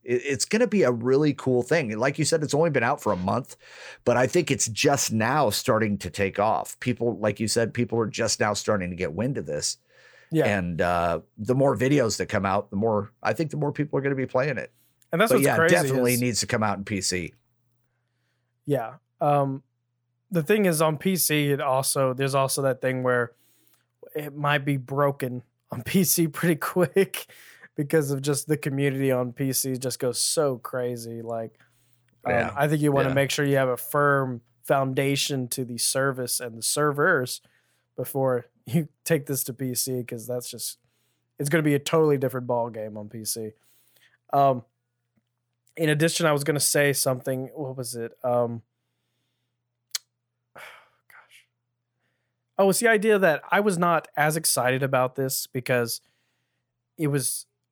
it's going to be a really cool thing. Like you said, it's only been out for a month, but I think it's just now starting to take off people. Like you said, people are just now starting to get wind of this. Yeah. And uh, the more videos that come out, the more, I think the more people are going to be playing it. And that's but what's yeah, crazy. It definitely is- needs to come out in PC. Yeah. Um, the thing is on pc it also there's also that thing where it might be broken on pc pretty quick because of just the community on pc just goes so crazy like yeah. um, i think you want to yeah. make sure you have a firm foundation to the service and the servers before you take this to pc cuz that's just it's going to be a totally different ball game on pc um in addition i was going to say something what was it um Oh, it's the idea that I was not as excited about this because it was,